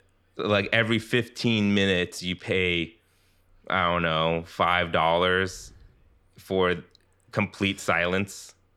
like every fifteen minutes you pay, I don't know, five dollars for complete silence?